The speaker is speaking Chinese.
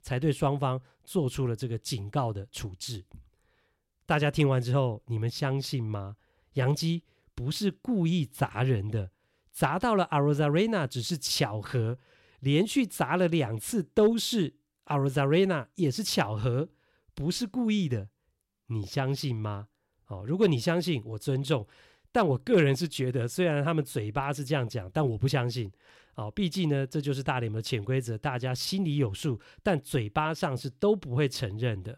才对双方做出了这个警告的处置。大家听完之后，你们相信吗？杨基不是故意砸人的，砸到了 a r o 瑞 a r n a 只是巧合，连续砸了两次都是。阿拉扎瑞娜也是巧合，不是故意的，你相信吗？哦，如果你相信，我尊重，但我个人是觉得，虽然他们嘴巴是这样讲，但我不相信。哦，毕竟呢，这就是大联盟的潜规则，大家心里有数，但嘴巴上是都不会承认的